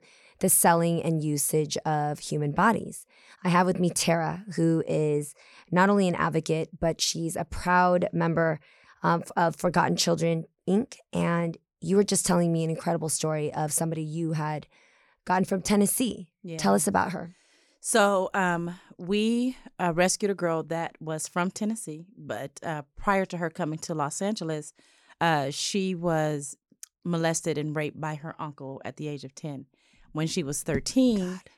the selling and usage of human bodies i have with me tara who is not only an advocate but she's a proud member of, of forgotten children inc and you were just telling me an incredible story of somebody you had gotten from tennessee yeah. tell us about her so um, we uh, rescued a girl that was from tennessee but uh, prior to her coming to los angeles uh, she was molested and raped by her uncle at the age of 10 when she was 13 God.